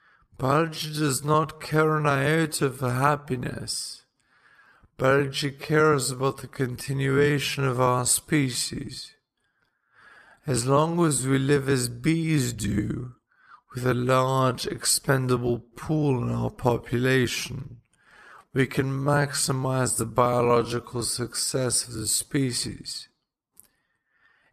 Biology does not care an iota for happiness. Biology cares about the continuation of our species. As long as we live as bees do, with a large, expendable pool in our population, we can maximize the biological success of the species.